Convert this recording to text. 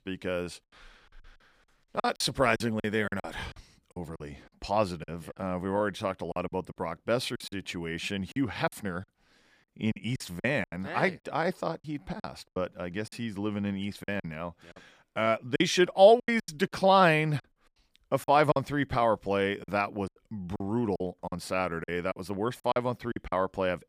because. Not surprisingly, they are not overly positive. Yeah. Uh, we've already talked a lot about the Brock Besser situation. Hugh Hefner in East van hey. I, I thought he'd passed, but I guess he's living in East Van now yep. uh, they should always decline a five on three power play that was brutal on Saturday. That was the worst five on three power play I've